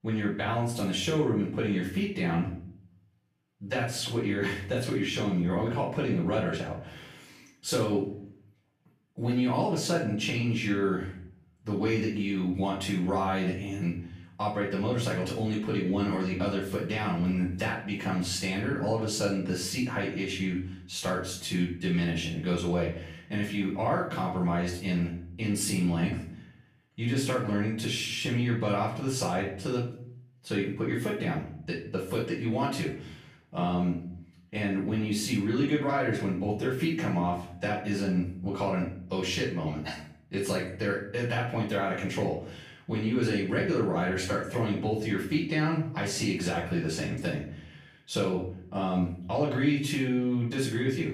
When you're balanced on the showroom and putting your feet down, that's what you're that's what you're showing me. We call it putting the rudders out. So when you all of a sudden change your the way that you want to ride and operate the motorcycle to only putting one or the other foot down, when that becomes standard, all of a sudden the seat height issue starts to diminish and it goes away. And if you are compromised in in seam length, you just start learning to shimmy your butt off to the side to the so you can put your foot down, the, the foot that you want to. Um, and when you see really good riders, when both their feet come off, that is an we'll call it an oh shit moment. It's like they're at that point, they're out of control. When you as a regular rider start throwing both of your feet down, I see exactly the same thing. So um, I'll agree to disagree with you.